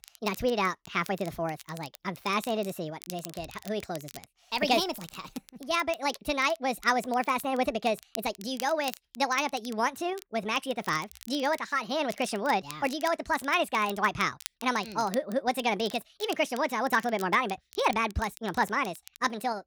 you know, I tweeted out halfway through the fourth. I was like, I'm fascinated to see what Jason Kidd, who he closes with. Every because, game, it's like that. yeah, but like tonight was, I was more fascinated with it because it's like, do you go with? The lineup that you want to with Maxi at the five. Do you go with the hot hand with Christian Wood, yeah. or do you go with the plus minus guy in Dwight Powell? And I'm like, mm. oh, who, who? What's it going to be? Because even Christian woods and I will talk a little bit more about him, but he had a bad plus, you know, plus minus up until